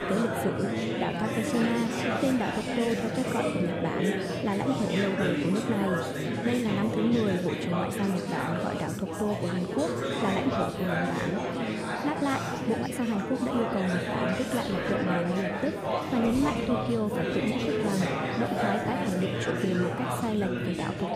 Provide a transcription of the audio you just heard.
tế lịch sử, đảo Takeshima, tên đảo Dokdo theo cách gọi của Nhật Bản, là lãnh thổ lâu đời của nước này. Đây là năm thứ 10 Bộ trưởng Ngoại giao Nhật Bản gọi đảo Thục Đô của Hàn Quốc là lãnh thổ của Nhật Bản. Đáp lại, Bộ Ngoại giao Hàn Quốc đã yêu cầu Nhật Bản rút lại lập luận này ngay lập tức và nhấn mạnh Tokyo phải tự nhận thức rằng động thái tái khẳng định chủ quyền một cách sai lệch về đảo Thục